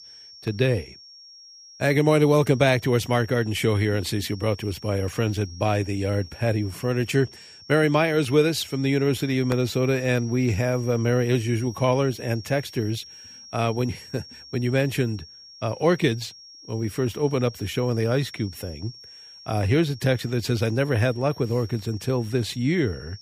today Hey, good morning. Welcome back to our Smart Garden Show here on CCU, brought to us by our friends at Buy the Yard Patio Furniture. Mary Meyer is with us from the University of Minnesota, and we have uh, Mary, as usual, callers and texters. Uh, when, when you mentioned uh, orchids when we first opened up the show on the Ice Cube thing, uh, here's a text that says, I never had luck with orchids until this year.